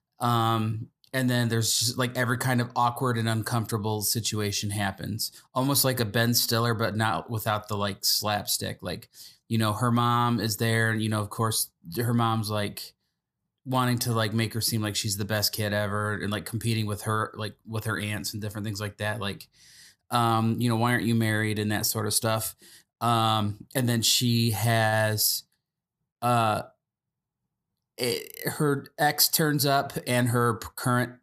Um, and then there's just like every kind of awkward and uncomfortable situation happens, almost like a Ben Stiller, but not without the like slapstick. Like, you know, her mom is there. And, you know, of course, her mom's like, wanting to like make her seem like she's the best kid ever and like competing with her like with her aunts and different things like that like um, you know why aren't you married and that sort of stuff um, and then she has uh it, her ex turns up and her current